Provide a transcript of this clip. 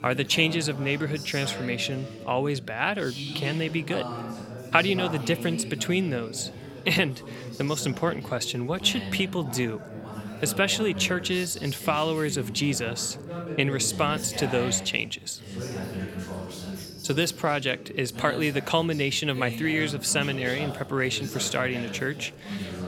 are the changes of neighborhood transformation always bad or can they be good? How do you know the difference between those? And the most important question what should people do, especially churches and followers of Jesus, in response to those changes? So, this project is partly the culmination of my three years of seminary in preparation for starting a church.